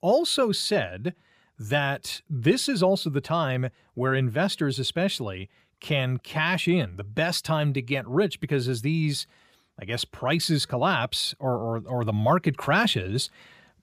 also said that this is also the time where investors, especially, can cash in the best time to get rich because as these i guess prices collapse or, or or the market crashes